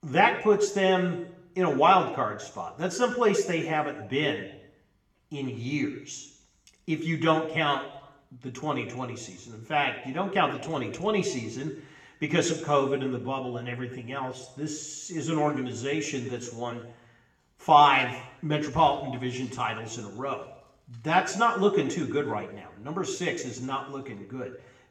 that puts them in a wild card spot. That's someplace they haven't been in years, if you don't count the 2020 season. In fact, you don't count the 2020 season because of covid and the bubble and everything else this is an organization that's won five metropolitan division titles in a row that's not looking too good right now number 6 is not looking good